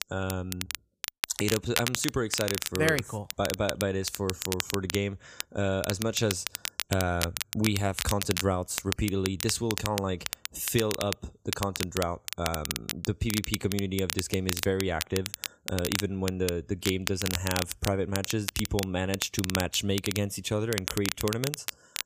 Um, I'm super excited for very this, cool by, by by this for for, for the game. Uh, as much as uh, we have content droughts repeatedly, this will kind of like. Fill up the content drought um, the pvP community of this game is very active uh, even when the, the game doesn't have private matches people manage to match make against each other and create tournaments uh,